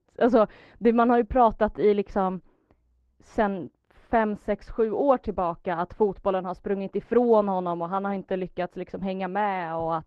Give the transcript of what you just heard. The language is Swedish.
Alltså, det, man har ju pratat i liksom, sen fem, sex, sju år tillbaka att fotbollen har sprungit ifrån honom och han har inte lyckats liksom hänga med och